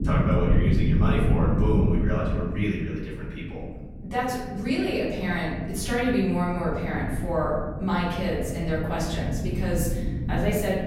talk about what you're using your money for and boom we realize we're really really different people that's really apparent it's starting to be more and more apparent for my kids and their questions, because, as I said,